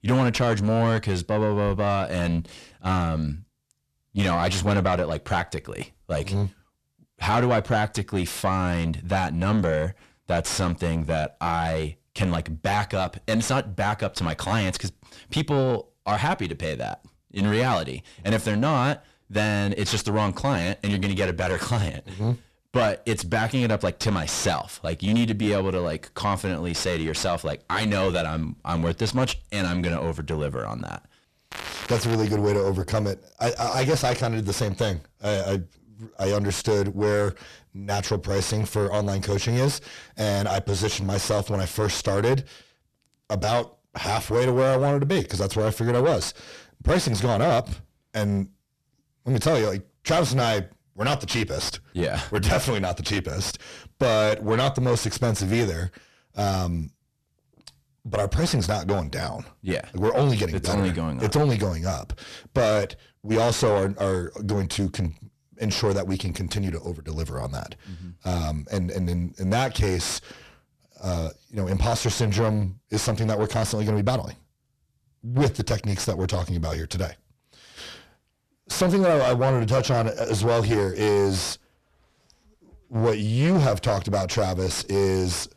you don't wanna charge more because blah, blah, blah, blah, blah. And, um, you know, I just went about it like practically. Like, mm-hmm. how do I practically find that number that's something that I can like back up? And it's not back up to my clients because people are happy to pay that in reality. And if they're not, then it's just the wrong client and you're gonna get a better client. Mm-hmm but it's backing it up like to myself like you need to be able to like confidently say to yourself like i know that i'm i'm worth this much and i'm going to over deliver on that that's a really good way to overcome it i i guess i kind of did the same thing I, I i understood where natural pricing for online coaching is and i positioned myself when i first started about halfway to where i wanted to be because that's where i figured i was pricing's gone up and let me tell you like travis and i we're not the cheapest. Yeah, we're definitely not the cheapest, but we're not the most expensive either. Um, but our pricing's not going down. Yeah, like we're only getting. It's better. only going. Up. It's only going up. But we also are are going to con- ensure that we can continue to over deliver on that. Mm-hmm. Um, and and in in that case, uh, you know, imposter syndrome is something that we're constantly going to be battling with the techniques that we're talking about here today. Something that I, I wanted to touch on as well here is what you have talked about, Travis, is